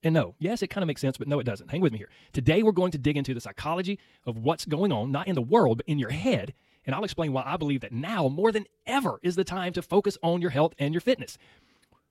and no. Yes, it kind of makes sense, but no, it doesn't. Hang with me here. Today, we're going to dig into the psychology of what's going on, not in the world, but in your head. And I'll explain why I believe that now more than ever is the time to focus on your health and your fitness.